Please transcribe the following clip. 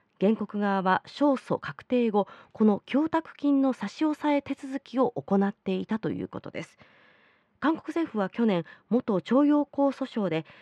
原告側は、勝訴確定後、この供託金の差し押さえ手続きを行っていたということです。韓国政府は去年、元徴用工訴訟で